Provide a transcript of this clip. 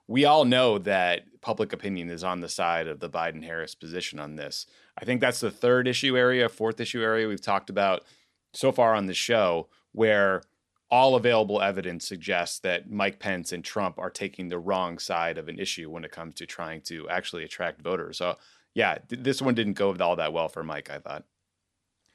We all know that public opinion is on the side of the Biden Harris position on this. I think that's the third issue area, fourth issue area we've talked about so far on the show, where all available evidence suggests that Mike Pence and Trump are taking the wrong side of an issue when it comes to trying to actually attract voters. So, yeah, this one didn't go all that well for Mike, I thought.